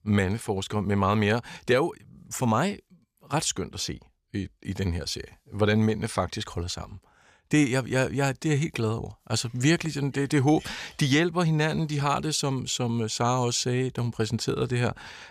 mandeforsker med meget mere. Det er jo for mig ret skønt at se i, i den her serie, hvordan mændene faktisk holder sammen. Det, jeg, jeg, det er jeg helt glad over. Altså virkelig, det, det er håb. De hjælper hinanden, de har det, som, som Sara også sagde, da hun præsenterede det her,